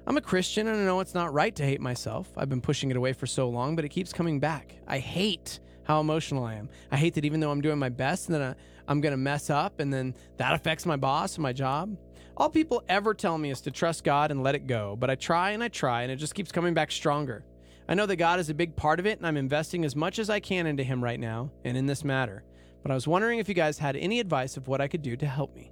I'm a Christian and I know it's not right to hate myself. I've been pushing it away for so long, but it keeps coming back. I hate how emotional I am. I hate that even though I'm doing my best and then I, I'm going to mess up and then that affects my boss and my job. All people ever tell me is to trust God and let it go, but I try and I try and it just keeps coming back stronger. I know that God is a big part of it and I'm investing as much as I can into him right now and in this matter. But I was wondering if you guys had any advice of what I could do to help me.